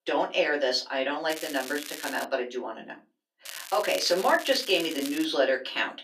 don't air this i don't like the numbers to come out but i do want to know okay so mark just gave me the newsletter count